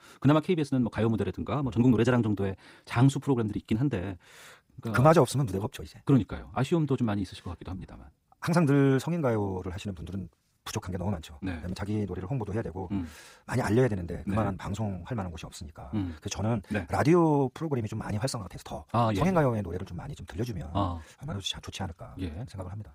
그나마 KBS는 뭐 가요 무대라든가 뭐 전국 노래자랑 정도의 장수 프로그램들이 있긴 한데 그러니까 그마저 없으면 무대가 없죠 이제. 그러니까요. 아쉬움도 좀 많이 있으실 것 같기도 합니다만. 항상들 성인 가요를 하시는 분들은 부족한 게 너무 많죠. 네. 왜냐하면 자기 노래를 홍보도 해야 되고. 음. 많이 알려야 되는데 그만한 네. 방송 할 만한 곳이 없으니까 음. 그래서 저는 네. 라디오 프로그램이 좀 많이 활성화가 돼서 더 아, 예, 성인가요의 네. 노래를 좀 많이 좀 들려주면 아. 얼마나 좋지 않을까 예. 생각을 합니다.